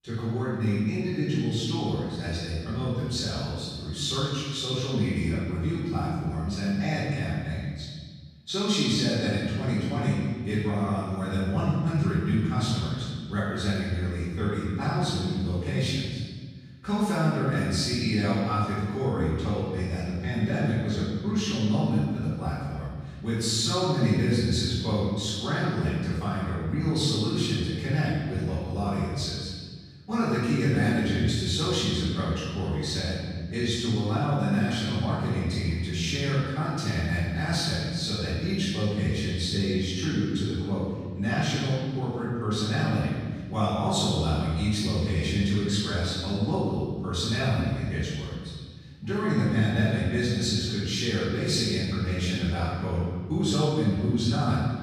to coordinate individual stores as they promote themselves through search, social media, review platforms and ad campaigns. SoChi said that in 2020 it brought on more than 100 new customers representing nearly 30,000 new locations. Co-founder and CEO Afif Khoury told me that the pandemic was a crucial moment for the platform with so many businesses quote scrambling to find a real solution to connect with local audiences. One of the key advantages to Sochi's approach, Corey said, is to allow the national marketing team to share content and assets so that each location stays true to the quote, national corporate personality, while also allowing each location to express a local personality, in his words. During the pandemic, businesses could share basic information about, quote, who's open, who's not,